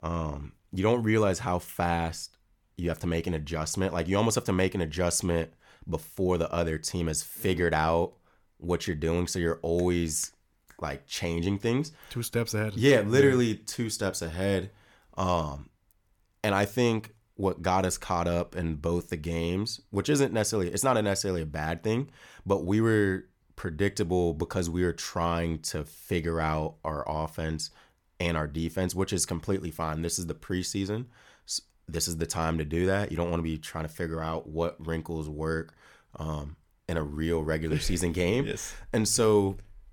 Um, you don't realize how fast. You have to make an adjustment. Like, you almost have to make an adjustment before the other team has figured out what you're doing. So, you're always like changing things. Two steps ahead. Yeah, literally two steps ahead. Um, and I think what got us caught up in both the games, which isn't necessarily, it's not necessarily a bad thing, but we were predictable because we were trying to figure out our offense and our defense, which is completely fine. This is the preseason this is the time to do that you don't want to be trying to figure out what wrinkles work um, in a real regular season game yes. and so